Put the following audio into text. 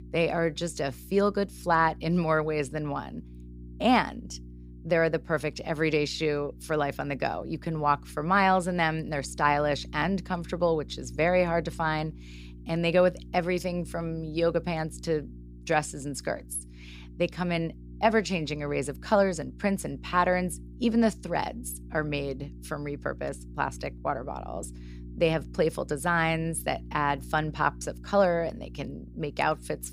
They are just a feel good flat in more ways than one. And they're the perfect everyday shoe for life on the go. You can walk for miles in them. They're stylish and comfortable, which is very hard to find. And they go with everything from yoga pants to dresses and skirts. They come in ever changing arrays of colors and prints and patterns. Even the threads are made from repurposed plastic water bottles. They have playful designs that add fun pops of color, and they can make outfits